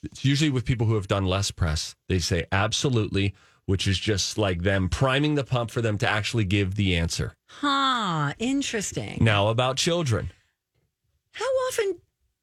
It's usually with people who have done less press, they say absolutely which is just like them priming the pump for them to actually give the answer ha huh, interesting now about children how often